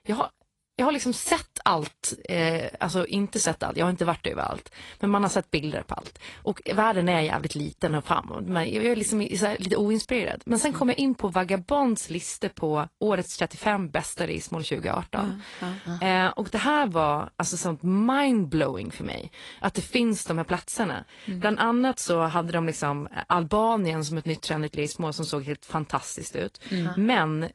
jag har- jag har liksom sett allt, eh, alltså inte sett allt, jag har inte varit överallt, men man har sett bilder på allt. Och världen är jävligt liten och fan, man, jag är liksom så här lite oinspirerad. Men sen mm. kom jag in på Vagabonds listor på årets 35 bästa rismål 2018. Uh, uh, uh. Eh, och det här var mind alltså, mindblowing för mig, att det finns de här platserna. Mm. Bland annat så hade de liksom Albanien som ett nytt trendigt som såg helt fantastiskt ut. Mm. Men